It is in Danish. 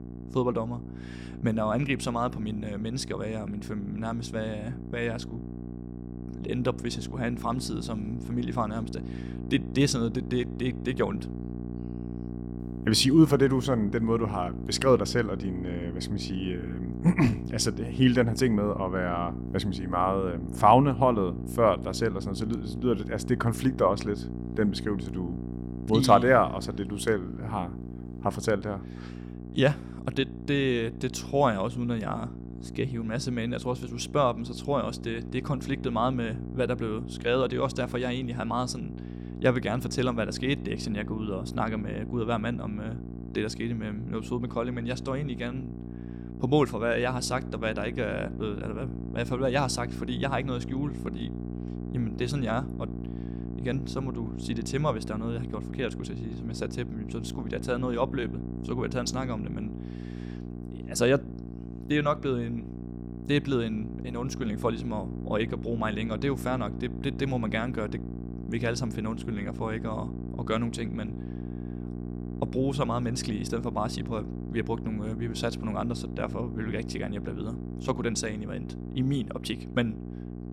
fodbolddommer. Men at angribe så meget på mine mennesker, hvad jeg, min, nærmest hvad jeg, hvad jeg skulle ende op, hvis jeg skulle have en fremtid som familiefar nærmest, det, det, det er sådan noget, det, det, det, det, det gjorde ondt. Jeg vil sige, ud fra det, du sådan, den måde, du har beskrevet dig selv, og din, øh, hvad skal man sige, øh, øh, altså hele den her ting med at være, hvad skal man sige, meget øh, fagneholdet før dig selv, og sådan, så lyder det, altså det konflikter også lidt, den beskrivelse, du modtager I... der, og så det, du selv har, har fortalt her. Ja, og det, det, det tror jeg også, uden at jeg skal hive en masse med ind. Jeg tror også, hvis du spørger dem, så tror jeg også, det, det er konfliktet meget med, hvad der blev skrevet, og det er også derfor, jeg egentlig har meget sådan, jeg vil gerne fortælle om, hvad der skete. Det er ikke sådan, jeg går ud og snakker med Gud og hver mand om øh, det, der skete med en med Kolding, men jeg står egentlig gerne på mål for, hvad jeg har sagt, og hvad der ikke er blevet, eller hvad, hvad, for, jeg har sagt, fordi jeg har ikke noget at skjule, fordi jamen, det er sådan, jeg er. Og igen, så må du sige det til mig, hvis der er noget, jeg har gjort forkert, skulle jeg sige, som jeg satte til dem, så skulle vi da have taget noget i opløbet, så kunne vi tage en snak om det, men altså, jeg, det er jo nok blevet en det er blevet en, en undskyldning for ligesom at, at ikke at bruge mig længere, og det er jo fair nok, det, det, det må man gerne gøre, det, vi kan alle sammen finde undskyldninger for ikke at, at gøre nogle ting, men at bruge så meget menneskeligt, i stedet for bare at sige på, at vi har brugt nogle, vi vil satse på nogle andre, så derfor vil vi ikke rigtig gerne at blive videre. Så kunne den sag egentlig være endt, i min optik, men